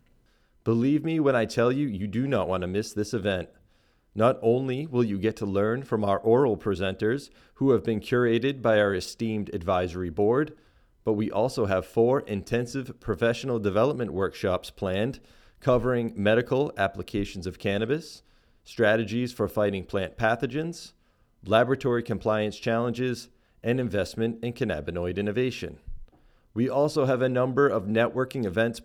Believe me when I tell you, you do not want to miss this event. Not only will you get to learn from our oral presenters who have been curated by our esteemed advisory board, but we also have four intensive professional development workshops planned. Covering medical applications of cannabis, strategies for fighting plant pathogens, laboratory compliance challenges, and investment in cannabinoid innovation. We also have a number of networking events